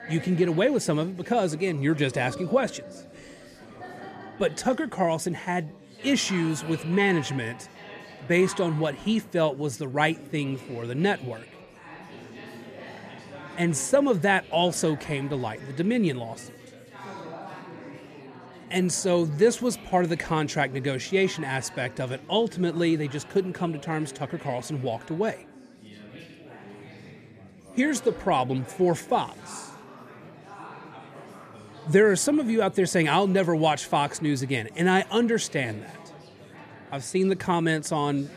you can get away with some of it because, again, you're just asking questions. But Tucker Carlson had issues with management. Based on what he felt was the right thing for the network. And some of that also came to light in the Dominion lawsuit. And so this was part of the contract negotiation aspect of it. Ultimately, they just couldn't come to terms. Tucker Carlson walked away. Here's the problem for Fox there are some of you out there saying, I'll never watch Fox News again. And I understand that. I've seen the comments on